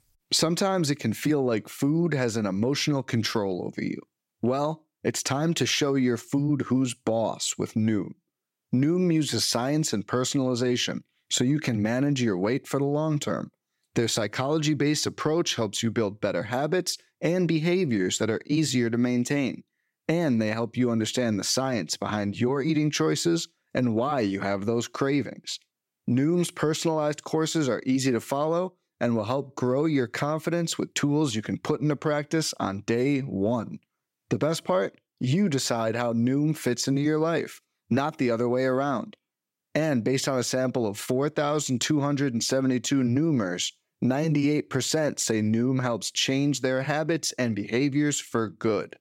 Sometimes it can feel like food has an emotional control over you. Well, it's time to show your food who's boss with Noom. Noom uses science and personalization. So, you can manage your weight for the long term. Their psychology based approach helps you build better habits and behaviors that are easier to maintain. And they help you understand the science behind your eating choices and why you have those cravings. Noom's personalized courses are easy to follow and will help grow your confidence with tools you can put into practice on day one. The best part? You decide how Noom fits into your life, not the other way around. And based on a sample of 4,272 Noomers, 98% say Noom helps change their habits and behaviors for good.